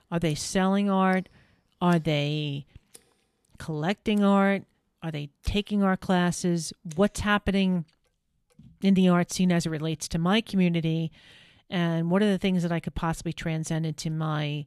Are they selling art? Are they collecting art? Are they taking our classes? What's happening in the art scene as it relates to my community, and what are the things that I could possibly transcend into my